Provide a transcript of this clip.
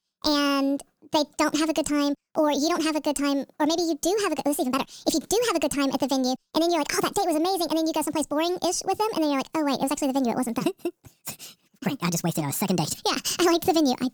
and they don't have a good time, or you don't have a good time, or maybe you do have a good oh, this is even better. If you do have a good time at the venue. And then you're like, oh, that date was amazing. And then you go someplace boring ish with them. And then you're like, oh wait, it was actually the venue. It wasn't them. Great. I just wasted on a second date. Yeah, I liked the venue. I